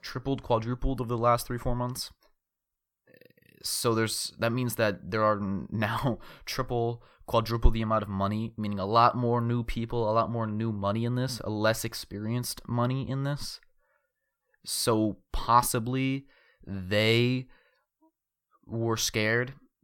tripled, quadrupled over the last three, four months so there's that means that there are now triple quadruple the amount of money meaning a lot more new people a lot more new money in this a less experienced money in this so possibly they were scared